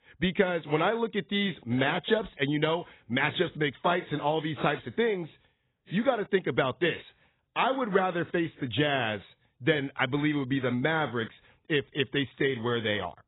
Because when I look at these matchups, and you know, matchups make fights and all these types of things, you got to think about this. I would rather face the Jazz... Then I believe it would be the Mavericks if, if they stayed where they are.